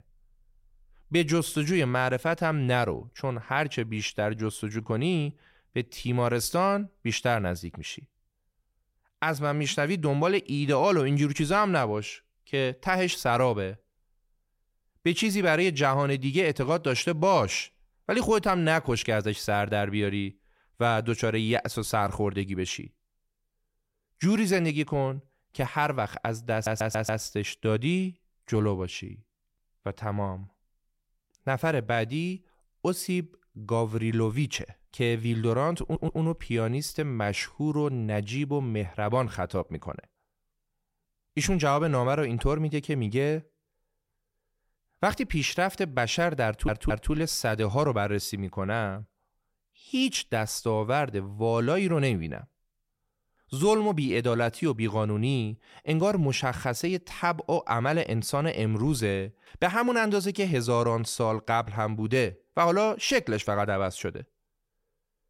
به جستجوی معرفت هم نرو چون هرچه بیشتر جستجو کنی به تیمارستان بیشتر نزدیک میشی. از من میشنوی دنبال ایدئال و اینجور چیزا هم نباش که تهش سرابه به چیزی برای جهان دیگه اعتقاد داشته باش ولی خودت هم نکش که ازش سر در بیاری و دوچاره یأس و سرخوردگی بشی جوری زندگی کن که هر وقت از دستش دادی جلو باشی و تمام نفر بعدی اسیب گاوریلوویچه که ویلدورانت اونو پیانیست مشهور و نجیب و مهربان خطاب میکنه ایشون جواب نامه رو اینطور میده که میگه وقتی پیشرفت بشر در طول صده ها رو بررسی میکنم هیچ دستاورد والایی رو نمیبینم ظلم و بیعدالتی و بیقانونی انگار مشخصه طبع و عمل انسان امروزه به همون اندازه که هزاران سال قبل هم بوده و حالا شکلش فقط عوض شده.